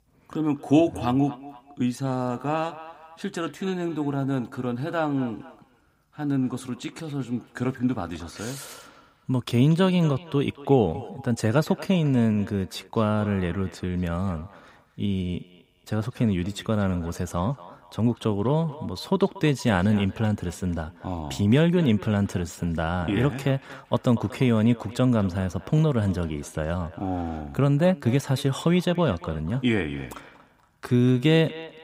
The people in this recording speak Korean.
그러면 고광욱 네. 의사가 실제로 튀는 행동을 하는 그런 해당 하는 것으로 찍혀서 좀 괴롭힘도 받으셨어요? 뭐~ 개인적인 것도 있고 일단 제가 속해 있는 그~ 치과를 예로 들면 이~ 제가 속해 있는 유디치과라는 곳에서 전국적으로 뭐~ 소독되지 않은 임플란트를 쓴다 어. 비멸균 임플란트를 쓴다 예. 이렇게 어떤 국회의원이 국정감사에서 폭로를 한 적이 있어요 어. 그런데 그게 사실 허위 제보였거든요 예예. 예. 그게